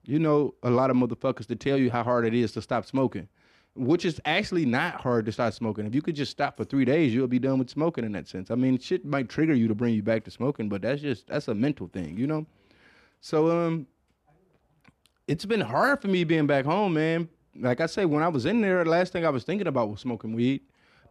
um, you know, a lot of motherfuckers to tell you how hard it is to stop smoking." Which is actually not hard to stop smoking. If you could just stop for 3 days, you'll be done with smoking in that sense. I mean, shit might trigger you to bring you back to smoking, but that's just that's a mental thing, you know? So um it's been hard for me being back home, man. Like I say when I was in there, the last thing I was thinking about was smoking weed.